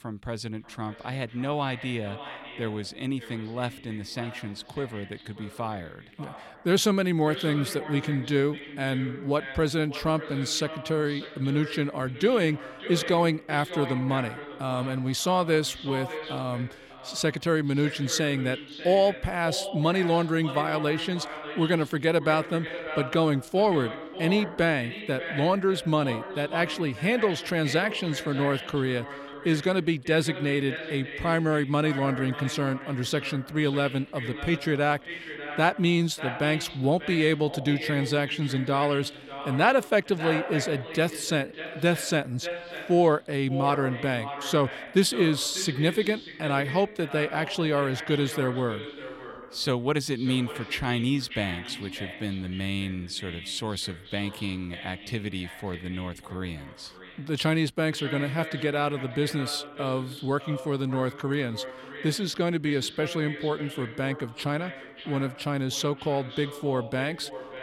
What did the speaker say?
President Trump. I had no idea there was anything left in the sanctions quiver that could be fired. Yeah. There's so many more things that we can do and what President Trump and Secretary Mnuchin are doing is going after the money. Um, and we saw this with um, Secretary Mnuchin saying that all past money laundering violations, we're going to forget about them. But going forward, any bank that launders money that actually handles transactions for North Korea is going to be designated a primary money laundering concern under Section 311 of the Patriot Act. That means the banks won't be able to do transactions in dollars. And that effectively is a death, sen- death sentence. For a modern bank. So, this is significant, and I hope that they actually are as good as their word. So, what does it mean for Chinese banks, which have been the main sort of source of banking activity for the North Koreans? The Chinese banks are going to have to get out of the business of working for the North Koreans. This is going to be especially important for Bank of China, one of China's so called big four banks.